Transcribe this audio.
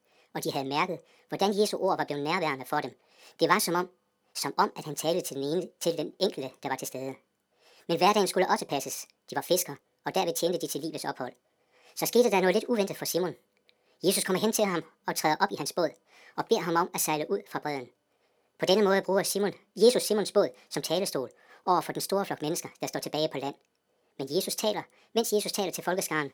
Og de havde mærket, hvordan Jesu ord var blevet nærværende for dem. Det var som om, som om at han talte til den, ene, til den enkelte, der var til stede. Men hverdagen skulle også passes. De var fiskere, og derved tjente de til livets ophold. Så skete der noget lidt uventet for Simon. Jesus kommer hen til ham og træder op i hans båd, og beder ham om at sejle ud fra bredden. På denne måde bruger Simon, Jesus Simons båd som talestol over for den store flok mennesker, der står tilbage på land. Men Jesus taler, mens Jesus taler til folkeskaren,